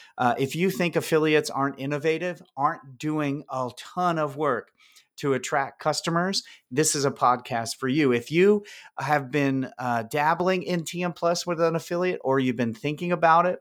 uh, if you think affiliates aren't innovative, aren't doing a ton of work to attract customers. This is a podcast for you. If you have been uh, dabbling in TM Plus with an affiliate or you've been thinking about it,